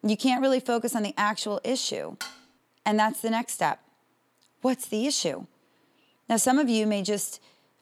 you can't really focus on the actual issue. And that's the next step. What's the issue? Now, some of you may just